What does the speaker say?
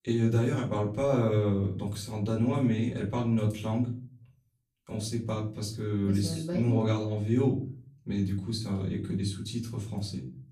Et euh, d'ailleurs, elle parle pas... Euh, donc, c'est en danois, mais elle parle une autre langue. On ne sait pas, parce que les, nous, on regarde en VO. Mais du coup, il y a que des sous-titres français.